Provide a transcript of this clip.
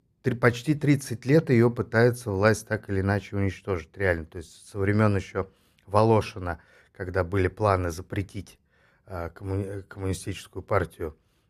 почти 30 лет ее пытается власть так или иначе уничтожить. Реально, то есть со времен еще Волошина, когда были планы запретить коммунистическую партию,